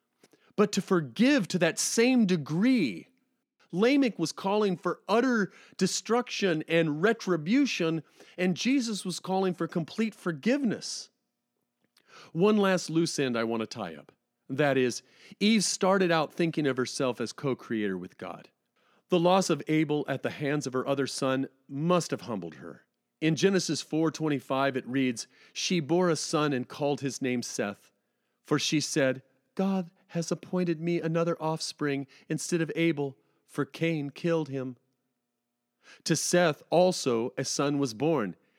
but to forgive to that same degree. Lamech was calling for utter destruction and retribution and Jesus was calling for complete forgiveness. One last loose end I want to tie up. That is Eve started out thinking of herself as co-creator with God. The loss of Abel at the hands of her other son must have humbled her. In Genesis 4:25 it reads she bore a son and called his name Seth for she said God has appointed me another offspring instead of Abel. For Cain killed him. To Seth also a son was born,